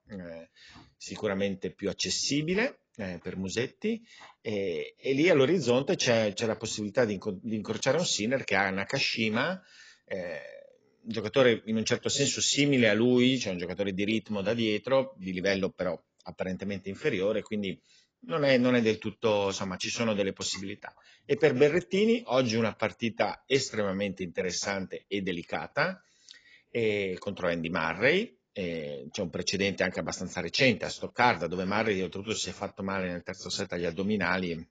eh, sicuramente più accessibile eh, per Musetti. E, e lì all'orizzonte c'è, c'è la possibilità di, inco- di incrociare un Sinner che ha Nakashima, eh, un giocatore in un certo senso simile a lui, c'è cioè un giocatore di ritmo da dietro, di livello però apparentemente inferiore. quindi... Non è, non è del tutto, insomma, ci sono delle possibilità. E per Berrettini, oggi una partita estremamente interessante e delicata eh, contro Andy Murray. Eh, c'è un precedente anche abbastanza recente a Stoccarda dove Murray, oltretutto, si è fatto male nel terzo set agli addominali e